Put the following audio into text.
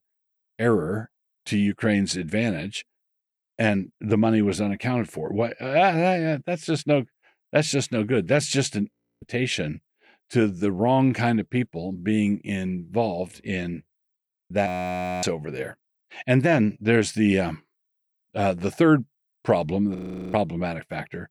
error to ukraine's advantage and the money was unaccounted for. What, uh, uh, uh, that's just no. That's just no good. That's just an invitation to the wrong kind of people being involved in that mess over there. And then there's the um, uh, the third problem, the problematic factor